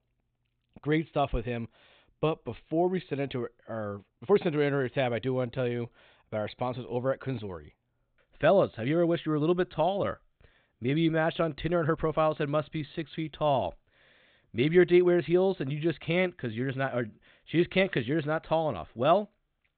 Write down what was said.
great stuff with him. But before we send it to our before we send it to our tab, I do want to tell you about our sponsors over at Kunzori. Fellas, have you ever wished you were a little bit taller? Maybe you matched on Tinder and her profile said must be six feet tall. Maybe your date wears heels and you just can't because you're just not or she just can't cause you're just not tall enough. Well,